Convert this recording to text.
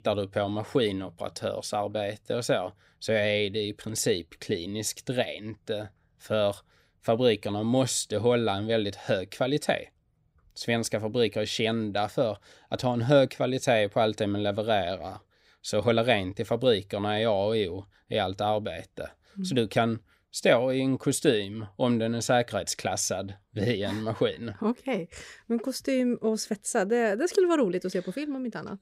du på maskinoperatörsarbete och så, så är det i princip kliniskt rent. För fabrikerna måste hålla en väldigt hög kvalitet. Svenska fabriker är kända för att ha en hög kvalitet på allt det man levererar. Så hålla rent i fabrikerna i A och o i allt arbete. Mm. Så du kan stå i en kostym om den är säkerhetsklassad vid en maskin. Okej, okay. men kostym och svetsa, det, det skulle vara roligt att se på film om inte annat.